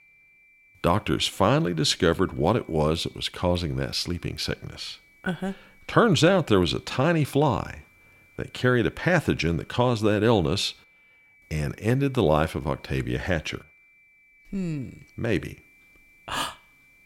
doctors finally discovered what it was that was causing that sleeping sickness. Uh huh. Turns out there was a tiny fly that carried a pathogen that caused that illness and ended the life of Octavia Hatcher. Hmm. Maybe.